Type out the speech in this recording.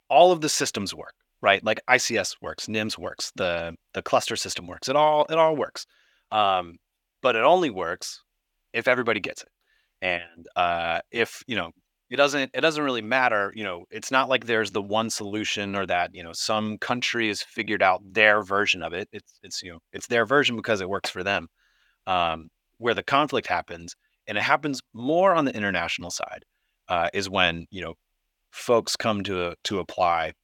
all of the systems work, right? Like ICS works, NIMS works, the the cluster system works. It all it all works, um, but it only works if everybody gets it, and uh, if you know. It doesn't. It doesn't really matter. You know, it's not like there's the one solution or that you know some country has figured out their version of it. It's it's you know, it's their version because it works for them. Um, where the conflict happens and it happens more on the international side uh, is when you know folks come to uh, to apply